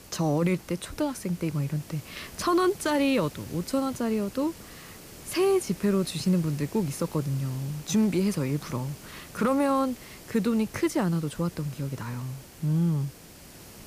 저 어릴 때, 초등학생 때, 막 이런 때. 천 원짜리여도, 오천 원짜리여도 새지폐로 주시는 분들 꼭 있었거든요. 준비해서 일부러. 그러면 그 돈이 크지 않아도 좋았던 기억이 나요. 음.